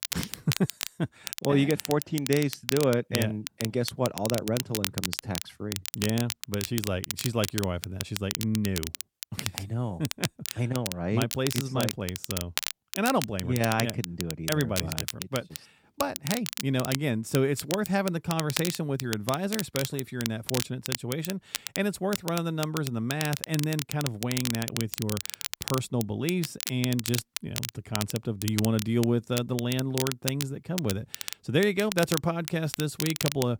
yeah. you get fourteen days to do it, and yeah. and guess what? All that rental income is tax free. Yeah, but she's like, she's like your wife in that. She's like, no. I know, I know, right? my place is it's my like... place, so and I don't blame her. Yeah, yeah. I couldn't do it either. Everybody's but different, but. Just... But hey, you know, again, so it's worth having the conversation with your advisor, especially if you're in that fortunate situation. And it's worth running the numbers and the math and then kind of weighing that with your personal beliefs and just you know the concept of do you want to deal with uh, the landlord things that come with it so there you go that's our podcast this week a couple of